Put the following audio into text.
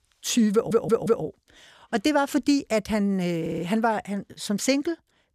20 år. Og det var fordi at han, øh, han var han som single